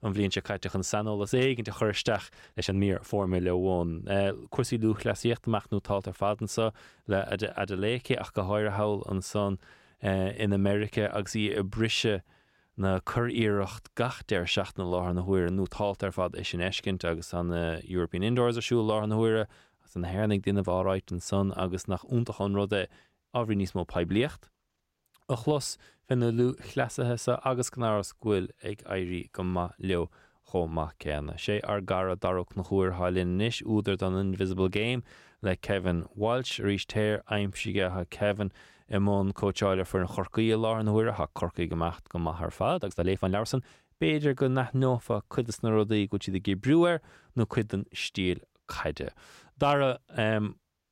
om vliegen. Je kat te gaan sanen. Al is eigenlijk de kharistach. Isch meer Formule 1. Kortsluitersiert. Machnu talter vaten sa. La adelleke achthonderdhalve ons aan in Amerika. Agtien in na chur iirecht gach der seach na láth e e na fad is sin eiscinint agus an European Indoor a siú lá an huiire as san hernig duine bhráit an son agus nach úntaach an ru é áhí níos mó peibliocht. A chlos fanna lu chhlaasathe sa agus gnáhfuil ag éirí go ma chomach chéanna. sé ar gar a darach na chuair hálinn níis don Invisible Game le Kevin Walt rís téir aimimsige a Kevin i m coteáile fu an chorcaí a lá anhuiir a chocaí gomacht go math ar fad agus de léfáin lesan, beidir go nach no chudas na rudaí go si d gé breúir nó chuan chaide. Dar